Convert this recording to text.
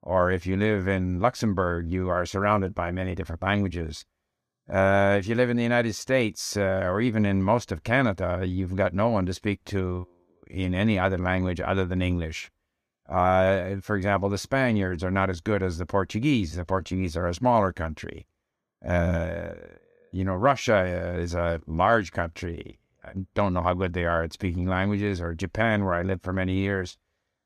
Or if you live in Luxembourg, you are surrounded by many different languages. Uh, if you live in the United States uh, or even in most of Canada, you've got no one to speak to in any other language other than English. Uh, for example, the Spaniards are not as good as the Portuguese. The Portuguese are a smaller country. Uh, you know, Russia uh, is a large country. I don't know how good they are at speaking languages, or Japan, where I lived for many years.